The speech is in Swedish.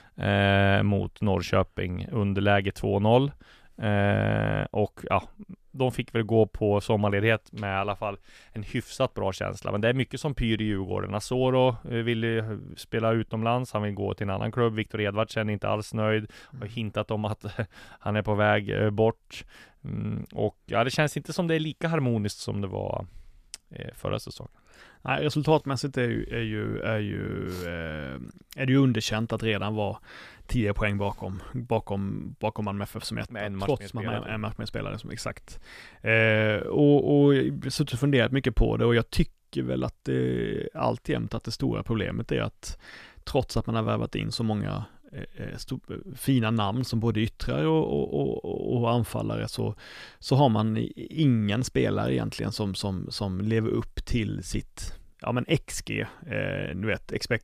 eh, mot Norrköping, underläge 2-0. Eh, och ja, de fick väl gå på sommarledighet med i alla fall en hyfsat bra känsla. Men det är mycket som pyr i Djurgården. och vill ju spela utomlands, han vill gå till en annan klubb. Viktor Edvard är inte alls nöjd. Har hintat om att han är på väg eh, bort. Mm, och ja, det känns inte som det är lika harmoniskt som det var Förra Nej, resultatmässigt är Resultatmässigt är, ju, är, ju, är det ju underkänt att redan vara 10 poäng bakom, bakom, bakom med en man FF som ett, trots att man är matchmedspelare. Exakt. Eh, och, och jag har funderat mycket på det och jag tycker väl att det, allt alltjämt att det stora problemet är att trots att man har värvat in så många Stor, fina namn som både yttrar och, och, och, och anfallare så, så har man ingen spelare egentligen som, som, som lever upp till sitt ja, men XG, nu eh, vet